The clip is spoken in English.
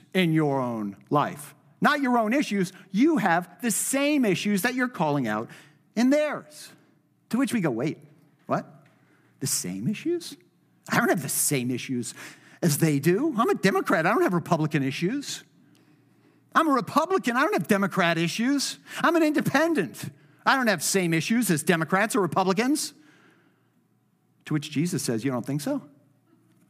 in your own life. Not your own issues. You have the same issues that you're calling out in theirs. To which we go, wait, what? The same issues? I don't have the same issues as they do. I'm a Democrat, I don't have Republican issues i'm a republican i don't have democrat issues i'm an independent i don't have same issues as democrats or republicans to which jesus says you don't think so